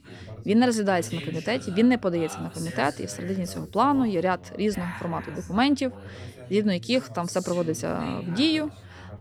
він не розглядається на комітеті, він не подається на комітет, і всередині цього плану є ряд різного формату документів, згідно яких там все проводиться в дію.